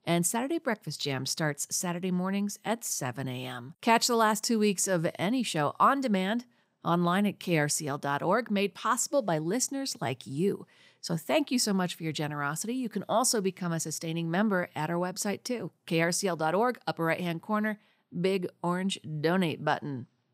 and saturday breakfast jam starts saturday mornings at 7am catch the last two weeks of any show on demand online at krcl.org made possible by listeners like you so thank you so much for your generosity you can also become a sustaining member at our website too krcl.org upper right hand corner big orange donate button